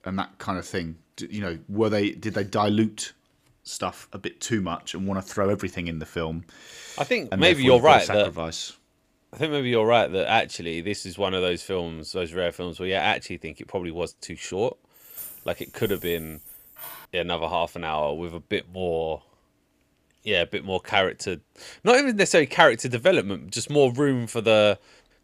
and that kind of thing D- you know were they did they dilute stuff a bit too much and want to throw everything in the film. I think and maybe you're right sacrifice. that I think maybe you're right that actually this is one of those films, those rare films, where you actually think it probably was too short. Like it could have been yeah, another half an hour with a bit more Yeah, a bit more character not even necessarily character development, just more room for the